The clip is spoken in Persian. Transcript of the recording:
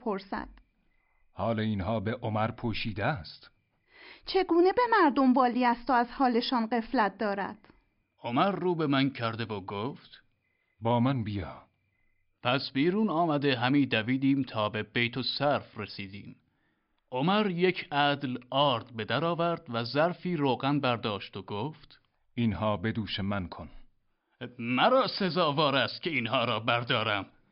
حال اینها به عمر پوشیده است؟ چگونه به مردم والی است و از حالشان قفلت دارد؟ عمر رو به من کرده و گفت با من بیا پس بیرون آمده همی دویدیم تا به بیت و صرف رسیدیم. عمر یک عدل آرد به در آورد و ظرفی روغن برداشت و گفت اینها به دوش من کن. مرا سزاوار است که اینها را بردارم.